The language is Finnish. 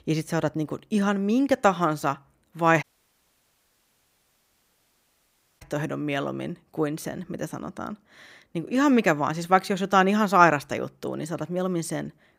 Ja sitten sä niinku ihan minkä tahansa vaihtoehdon mieluummin kuin sen, mitä sanotaan. Niinku ihan mikä vaan. Siis vaikka jos jotain ihan sairasta juttua, niin sä mieluummin sen